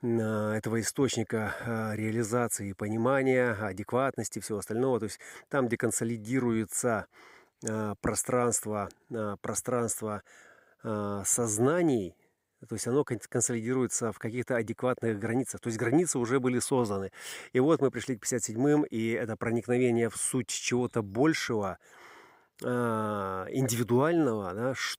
этого источника реализации и понимания, адекватности всего остального. То есть там, где консолидируется пространство, пространство сознаний, то есть оно консолидируется в каких-то адекватных границах, то есть границы уже были созданы. И вот мы пришли к 57-м, и это проникновение в суть чего-то большего, индивидуального, да,